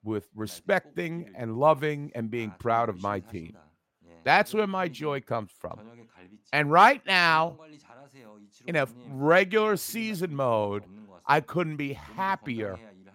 with respecting and loving and being proud of my team. That's where my joy comes from. And right now, in a regular season mode, I couldn't be happier